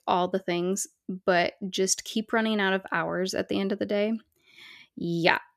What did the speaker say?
all the things but just keep running out of hours at the end of the day yeah